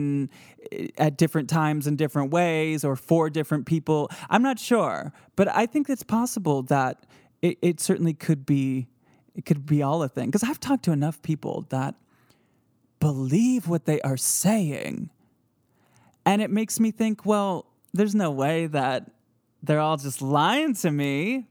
at different times in different ways or for different people. I'm not sure, but I think it's possible that it, it certainly could be. It could be all a thing because I've talked to enough people that believe what they are saying, and it makes me think. Well, there's no way that they're all just lying to me. I